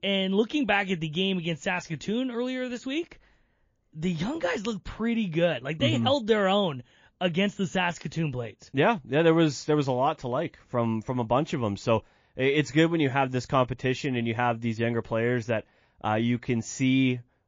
And looking back at the game against Saskatoon earlier this week, the young guys looked pretty good; like they mm-hmm. held their own against the Saskatoon Blades. Yeah, yeah, there was there was a lot to like from from a bunch of them. So it's good when you have this competition and you have these younger players that uh, you can see.